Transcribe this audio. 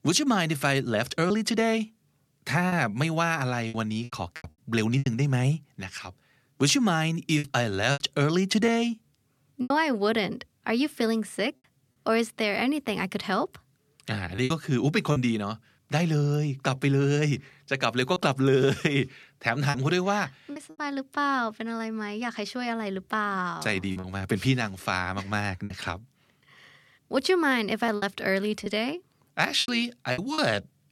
Would you mind if I left early today ถ้าไม่ว่าอะไรวันนี้ขอกลับเร็วนิดนึงได้ไหมนะครับ Would you mind if I left early today? No, I wouldn't. Are you feeling sick or is there anything I could help? อ่านี่ก็คืออู้เป็นคนดีเนาะได้เลยกลับไปเลยจะกลับเร็วก็กลับเลยแถมถามเขาด้วยว่าไม่สบายหรือเปล่าเป็นอะไรไหมอยากให้ช่วยอะไรหรือเปล่าใจดีมากๆเป็นพี่นางฟ้ามากๆนะครับ Would you mind if I left early today? Actually, I would.